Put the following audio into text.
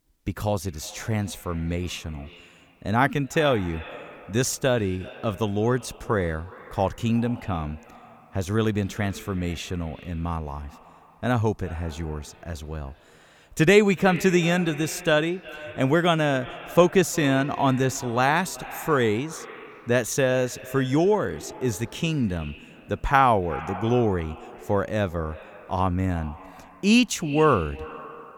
because it is transformational, and I can tell you, this study of the Lord's Prayer called Kingdom Come. Has really been transformational in my life, and I hope it has yours as well. Today, we come to the end of this study, and we're gonna focus in on this last phrase that says, For yours is the kingdom, the power, the glory forever. Amen. Each word